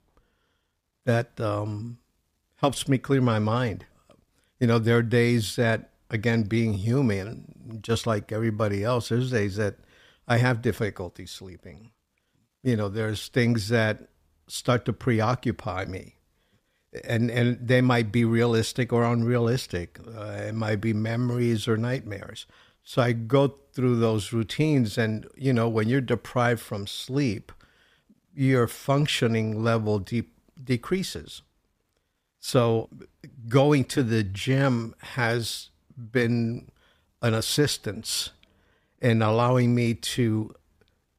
that um, helps me clear my mind. You know, there are days that, again, being human, just like everybody else, there's days that I have difficulty sleeping. You know, there's things that start to preoccupy me, and and they might be realistic or unrealistic. Uh, it might be memories or nightmares. So I go through those routines, and you know, when you're deprived from sleep, your functioning level de- decreases. So going to the gym has been an assistance in allowing me to,